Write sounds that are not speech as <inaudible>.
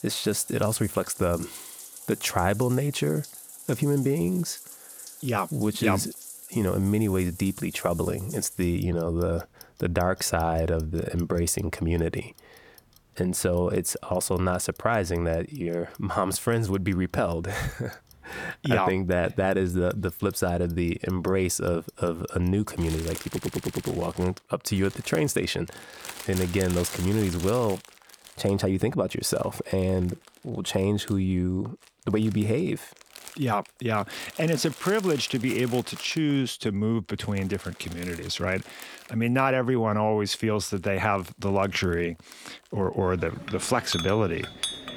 it's just it also reflects the the tribal nature of human beings yeah which yep. is you know in many ways deeply troubling it's the you know the the dark side of the embracing community and so it's also not surprising that your mom's friends would be repelled <laughs> Yeah. I think that that is the the flip side of the embrace of of a new community like people walking up to you at the train station and again those communities will change how you think about yourself and will change who you the way you behave. Yeah, yeah. And it's a privilege to be able to choose to move between different communities, right? I mean not everyone always feels that they have the luxury or or the the flexibility.